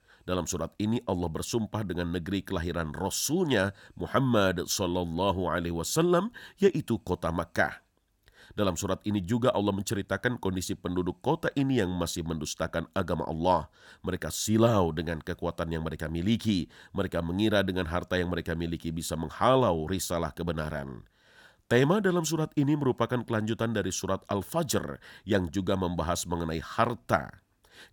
Dalam surat ini Allah bersumpah dengan negeri kelahiran rasul-Nya Muhammad sallallahu alaihi wasallam yaitu kota Makkah. Dalam surat ini juga Allah menceritakan kondisi penduduk kota ini yang masih mendustakan agama Allah. Mereka silau dengan kekuatan yang mereka miliki, mereka mengira dengan harta yang mereka miliki bisa menghalau risalah kebenaran. Tema dalam surat ini merupakan kelanjutan dari surat Al-Fajr yang juga membahas mengenai harta.